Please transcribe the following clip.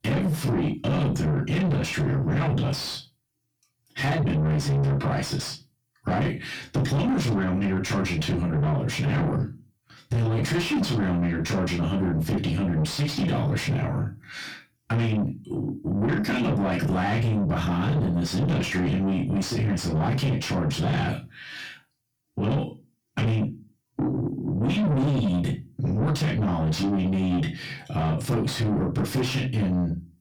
every other industry around us had been raising their prices right the plumbers around me are charging $200 an hour the electricians around me are charging $150 $160 an hour I mean, we're kind of like lagging behind in this industry, and we, we sit here and say, Well, I can't charge that. Well, I mean, we need more technology. We need uh, folks who are proficient in